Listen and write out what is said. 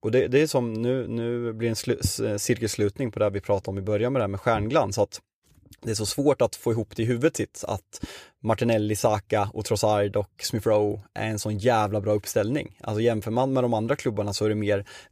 och det, det är som nu, nu blir en slu, cirkelslutning på det här vi pratade om i början med det här med stjärnglans, att det är så svårt att få ihop det i huvudet sitt, att Martinelli, Saka och Trossard och smith är en sån jävla bra uppställning. Alltså jämför man med de andra klubbarna så är det mer